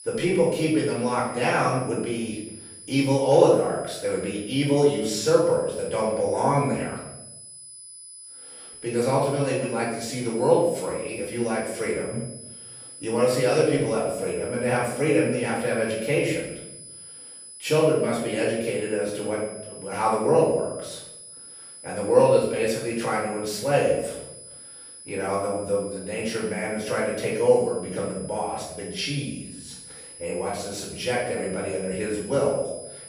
The people keeping them locked down would be evil oligarchs. They would be evil usurpers that don't belong there. Because ultimately we'd like to see the world free, if you like freedom. You want to see other people have freedom, and to have freedom, you have to have education. Children must be educated as to what, how the world works, and the world is basically trying to enslave. You know, the the, the nature of man is trying to take over and become the boss, the big cheese, and he wants to subject everybody under his will